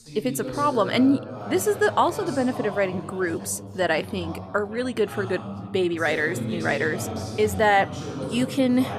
if it's a problem and this is the also the benefit of writing groups that I think are really good for good baby writers, new writers, is that you can